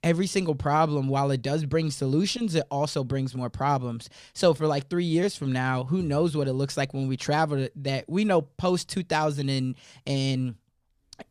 every single problem, while it does bring solutions, it also brings more problems. So for like three years from now, who knows what it looks like when we travel that we know post two thousand and, and-